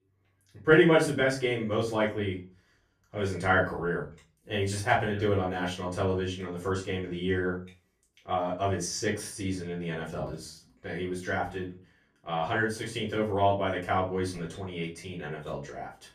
Pretty much the best game, most likely, of his entire career. And he just happened to yeah. do it on national television on the first game of the year uh, of his sixth season in the NFL. He was drafted uh, 116th overall by the Cowboys in the 2018 NFL draft